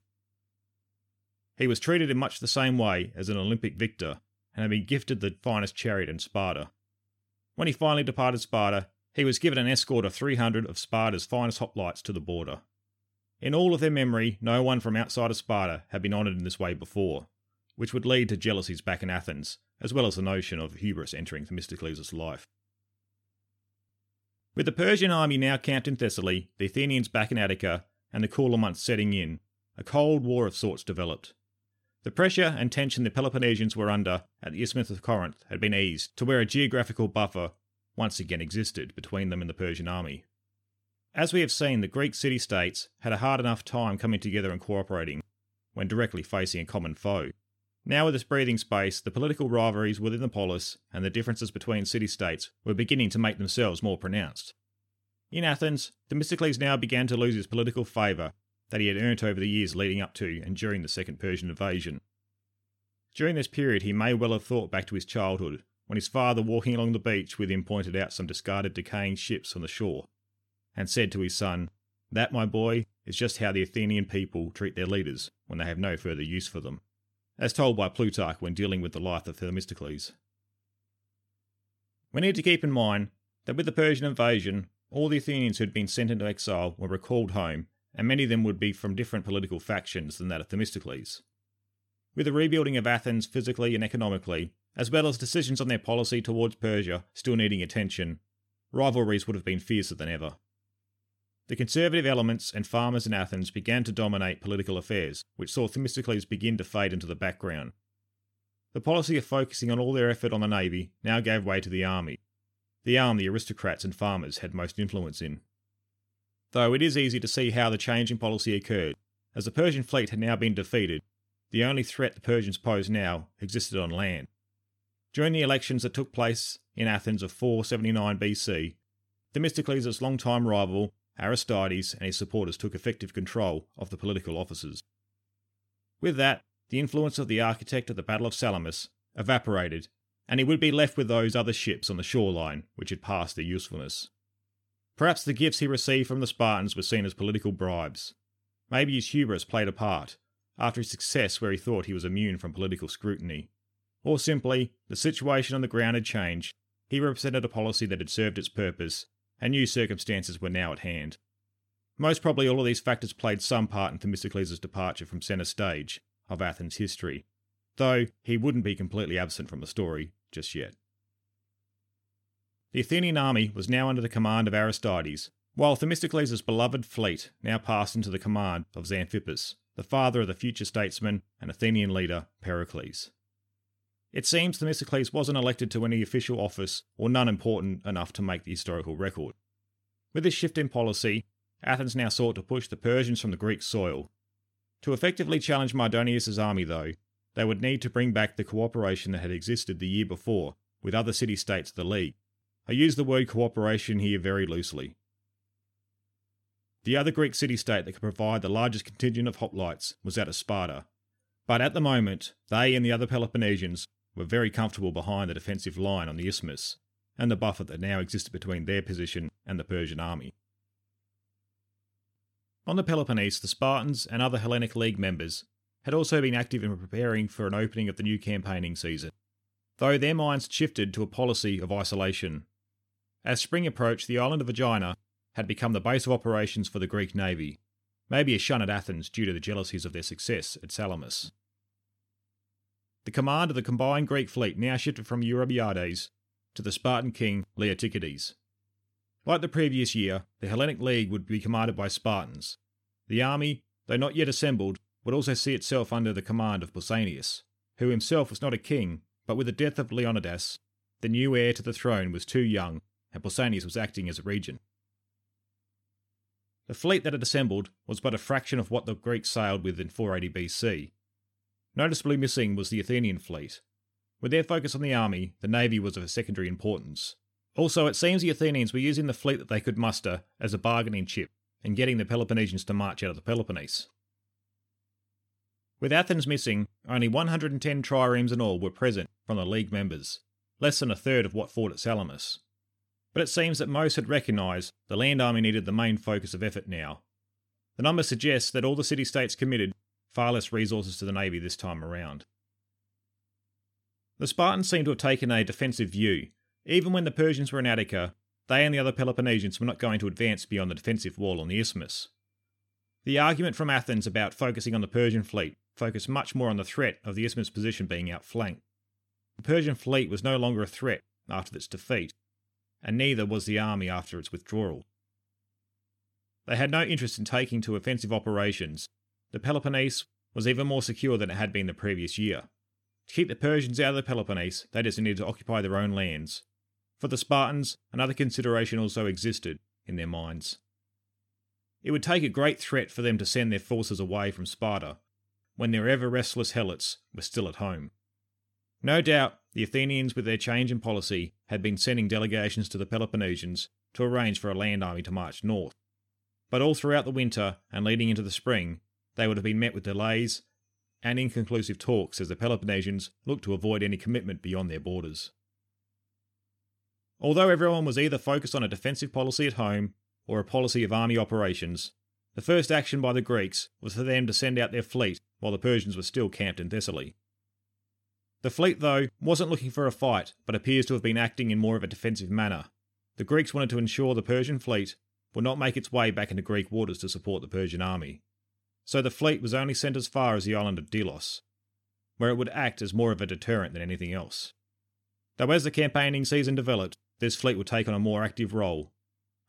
he was treated in much the same way as an olympic victor and had been gifted the finest chariot in sparta when he finally departed sparta he was given an escort of three hundred of sparta's finest hoplites to the border in all of their memory no one from outside of sparta had been honoured in this way before which would lead to jealousies back in athens as well as the notion of hubris entering Themistocles' life. With the Persian army now camped in Thessaly, the Athenians back in Attica, and the cooler months setting in, a cold war of sorts developed. The pressure and tension the Peloponnesians were under at the Isthmus of Corinth had been eased to where a geographical buffer once again existed between them and the Persian army. As we have seen, the Greek city states had a hard enough time coming together and cooperating when directly facing a common foe. Now, with this breathing space, the political rivalries within the polis and the differences between city states were beginning to make themselves more pronounced. In Athens, Themistocles now began to lose his political favor that he had earned over the years leading up to and during the second Persian invasion. During this period, he may well have thought back to his childhood when his father, walking along the beach with him, pointed out some discarded, decaying ships on the shore and said to his son, That, my boy, is just how the Athenian people treat their leaders when they have no further use for them. As told by Plutarch when dealing with the life of Themistocles, we need to keep in mind that with the Persian invasion, all the Athenians who had been sent into exile were recalled home, and many of them would be from different political factions than that of Themistocles. With the rebuilding of Athens physically and economically, as well as decisions on their policy towards Persia still needing attention, rivalries would have been fiercer than ever. The conservative elements and farmers in Athens began to dominate political affairs, which saw Themistocles begin to fade into the background. The policy of focusing on all their effort on the navy now gave way to the army, the arm the aristocrats and farmers had most influence in. Though it is easy to see how the change in policy occurred, as the Persian fleet had now been defeated, the only threat the Persians posed now existed on land. During the elections that took place in Athens of four hundred seventy nine BC, Themistocles' its longtime rival, Aristides and his supporters took effective control of the political offices. With that, the influence of the architect at the Battle of Salamis evaporated, and he would be left with those other ships on the shoreline which had passed their usefulness. Perhaps the gifts he received from the Spartans were seen as political bribes. Maybe his hubris played a part after his success where he thought he was immune from political scrutiny. Or simply, the situation on the ground had changed, he represented a policy that had served its purpose. And new circumstances were now at hand. Most probably, all of these factors played some part in Themistocles' departure from center stage of Athens' history, though he wouldn't be completely absent from the story just yet. The Athenian army was now under the command of Aristides, while Themistocles' beloved fleet now passed into the command of Xanthippus, the father of the future statesman and Athenian leader Pericles. It seems Themistocles wasn't elected to any official office or none important enough to make the historical record. With this shift in policy, Athens now sought to push the Persians from the Greek soil. To effectively challenge Mardonius' army, though, they would need to bring back the cooperation that had existed the year before with other city states of the League. I use the word cooperation here very loosely. The other Greek city state that could provide the largest contingent of hoplites was that of Sparta. But at the moment, they and the other Peloponnesians were very comfortable behind the defensive line on the isthmus and the buffer that now existed between their position and the persian army. on the peloponnese the spartans and other hellenic league members had also been active in preparing for an opening of the new campaigning season though their minds shifted to a policy of isolation as spring approached the island of aegina had become the base of operations for the greek navy maybe a shun at athens due to the jealousies of their success at salamis. The command of the combined Greek fleet now shifted from Eurybiades to the Spartan king Leotychides. Like the previous year, the Hellenic League would be commanded by Spartans. The army, though not yet assembled, would also see itself under the command of Pausanias, who himself was not a king, but with the death of Leonidas, the new heir to the throne was too young, and Pausanias was acting as a regent. The fleet that had assembled was but a fraction of what the Greeks sailed with in 480 BC noticeably missing was the athenian fleet with their focus on the army the navy was of a secondary importance also it seems the athenians were using the fleet that they could muster as a bargaining chip in getting the peloponnesians to march out of the peloponnese. with athens missing only one hundred and ten triremes in all were present from the league members less than a third of what fought at salamis but it seems that most had recognized the land army needed the main focus of effort now the number suggests that all the city states committed. Far less resources to the navy this time around. The Spartans seem to have taken a defensive view. Even when the Persians were in Attica, they and the other Peloponnesians were not going to advance beyond the defensive wall on the Isthmus. The argument from Athens about focusing on the Persian fleet focused much more on the threat of the Isthmus position being outflanked. The Persian fleet was no longer a threat after its defeat, and neither was the army after its withdrawal. They had no interest in taking to offensive operations. The Peloponnese was even more secure than it had been the previous year. To keep the Persians out of the Peloponnese, they just needed to occupy their own lands. For the Spartans, another consideration also existed in their minds. It would take a great threat for them to send their forces away from Sparta, when their ever restless helots were still at home. No doubt, the Athenians, with their change in policy, had been sending delegations to the Peloponnesians to arrange for a land army to march north. But all throughout the winter and leading into the spring. They would have been met with delays and inconclusive talks as the Peloponnesians looked to avoid any commitment beyond their borders. Although everyone was either focused on a defensive policy at home or a policy of army operations, the first action by the Greeks was for them to send out their fleet while the Persians were still camped in Thessaly. The fleet, though, wasn't looking for a fight but appears to have been acting in more of a defensive manner. The Greeks wanted to ensure the Persian fleet would not make its way back into Greek waters to support the Persian army. So, the fleet was only sent as far as the island of Delos, where it would act as more of a deterrent than anything else. Though, as the campaigning season developed, this fleet would take on a more active role.